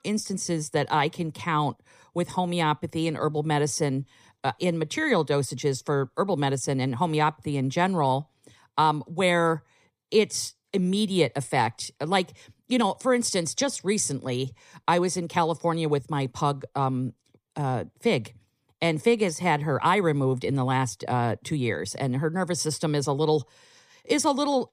instances that i can count with homeopathy and herbal medicine uh, in material dosages for herbal medicine and homeopathy in general um, where its immediate effect like you know for instance just recently i was in california with my pug um uh fig and fig has had her eye removed in the last uh two years and her nervous system is a little is a little